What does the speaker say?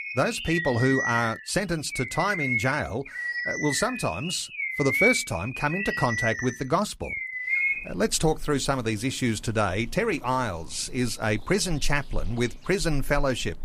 those people who are sentenced to time in jail will sometimes, for the first time, come into contact with the gospel. Let's talk through some of these issues today. Terry Iles is a prison chaplain with prison fellowship.